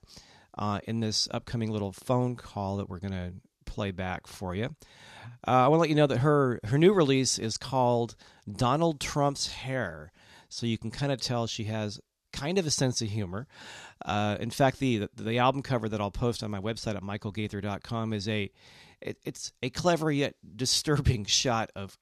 uh, in this upcoming little phone call that we're going to play back for you, uh, I want to let you know that her her new release is called Donald Trump's Hair. So you can kind of tell she has kind of a sense of humor. Uh, in fact, the, the the album cover that I'll post on my website at michaelgather.com is a it, it's a clever yet disturbing shot of